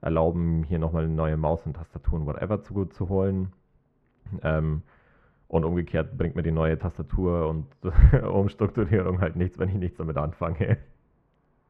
erlauben, hier nochmal eine neue Maus und Tastatur und whatever zu gut zu holen. Ähm, und umgekehrt bringt mir die neue Tastatur und Umstrukturierung halt nichts, wenn ich nichts damit anfange.